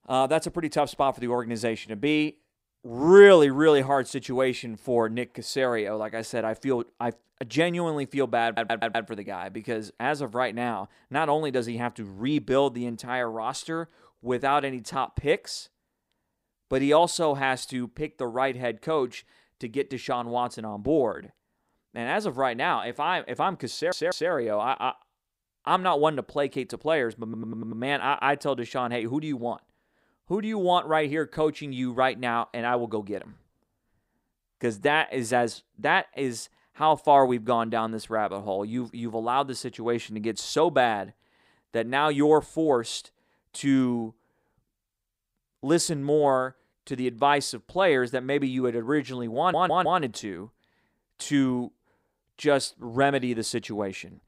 uh, that's a pretty tough spot for the organization to be. Really, really hard situation for Nick Casario. Like I said, I feel I genuinely feel bad for the guy because as of right now, not only does he have to rebuild the entire roster without any top picks. But he also has to pick the right head coach to get Deshaun Watson on board. And as of right now, if I'm if I'm Casario, I, I I'm not one to placate to players. But man, I, I tell Deshaun, hey, who do you want? Who do you want right here coaching you right now? And I will go get him. Because that is as that is how far we've gone down this rabbit hole. You've you've allowed the situation to get so bad that now you're forced to listen more. To the advice of players that maybe you had originally wanted to, to just remedy the situation.